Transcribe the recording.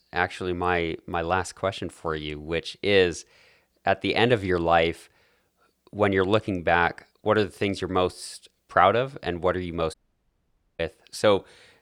actually my my last question for you which is at the end of your life when you're looking back what are the things you're most proud of and what are you most with so